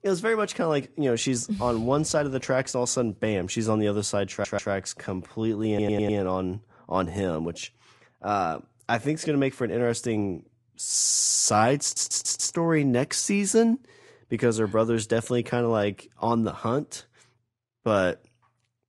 it was very much kind of like you know she's on one side of the tracks all of a sudden bam she's on the other side tracks completely and on on him which uh, i think is going to make for an interesting side story next season because her brother's definitely kind of like on the hunt but